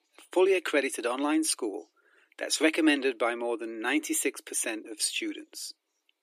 fully accredited online school that's recommended by more than 96% of students.